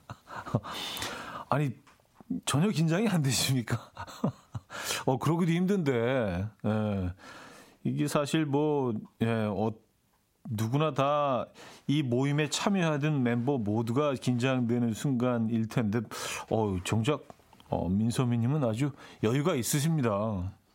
아니 전혀 긴장이 안 되십니까? 어 그러기도 힘든데 에, 이게 사실 뭐 예, 어, 누구나 다이 모임에 참여하던 멤버 모두가 긴장되는 순간일 텐데 어 정작 어 민소민님은 아주 여유가 있으십니다.